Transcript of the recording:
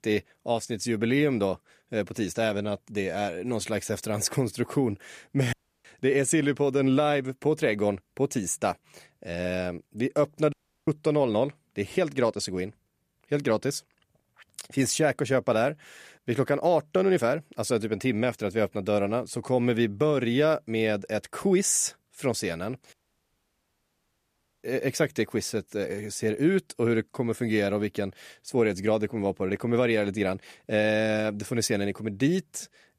avsnittsjubileum då, eh, på tisdag. Även att det är någon slags efterhandskonstruktion. Men det är Sillepodden live på Trädgården på tisdag. Eh, vi öppnar 17.00. Det är helt gratis att gå in. Helt gratis. Finns käk att köpa där. Vid klockan 18 ungefär, alltså typ en timme efter att vi öppnat dörrarna, så kommer vi börja med ett quiz från scenen. exakt det quizet ser ut och hur det kommer fungera och vilken svårighetsgrad det kommer vara på det. Det kommer variera lite grann. Det får ni se när ni kommer dit.